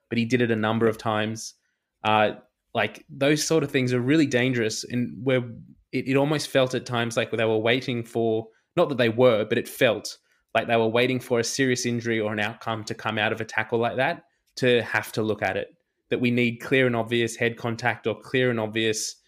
but he did it a number of times. Uh, like those sort of things are really dangerous. And where it, it almost felt at times like they were waiting for, not that they were, but it felt like they were waiting for a serious injury or an outcome to come out of a tackle like that to have to look at it. That we need clear and obvious head contact or clear and obvious